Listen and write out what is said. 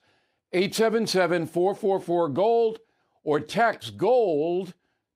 877 444 Gold, or text Gold